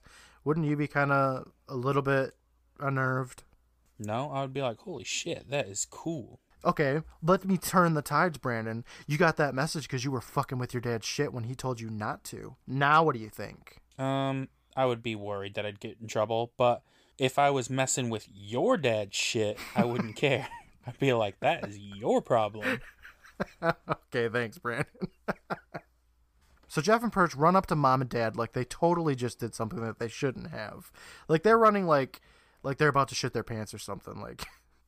wouldn't you be kinda a little bit unnerved? No, I would be like, Holy shit, that is cool. Okay. Let me turn the tides, Brandon. You got that message because you were fucking with your dad's shit when he told you not to. Now what do you think? Um, I would be worried that I'd get in trouble, but if I was messing with your dad's shit, I wouldn't care. I'd be like, that is your problem. okay, thanks, Brandon. So, Jeff and Perch run up to mom and dad like they totally just did something that they shouldn't have. Like they're running like like they're about to shit their pants or something. Like